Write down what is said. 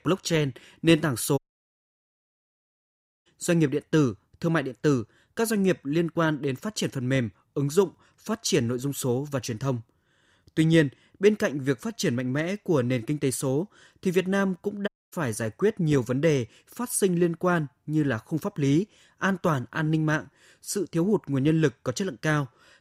blockchain, nền tảng số, doanh nghiệp điện tử thương mại điện tử, các doanh nghiệp liên quan đến phát triển phần mềm, ứng dụng, phát triển nội dung số và truyền thông. Tuy nhiên, bên cạnh việc phát triển mạnh mẽ của nền kinh tế số thì Việt Nam cũng đang phải giải quyết nhiều vấn đề phát sinh liên quan như là khung pháp lý, an toàn an ninh mạng, sự thiếu hụt nguồn nhân lực có chất lượng cao,